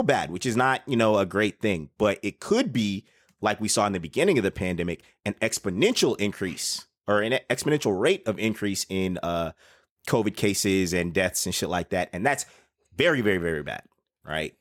bad, which is not, you know, a great thing, but it could be like we saw in the beginning of the pandemic, an exponential increase or an exponential rate of increase in uh, COVID cases and deaths and shit like that. And that's very, very, very bad. Right.